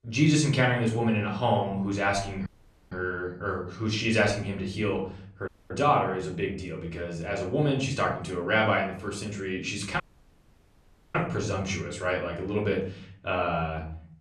Jesus encountering this woman in a home who's asking her or who she's asking him to heal her daughter is a big deal because as a woman, she's talking to a rabbi in the first century. She's kind of presumptuous, right? Like a little bit, uh,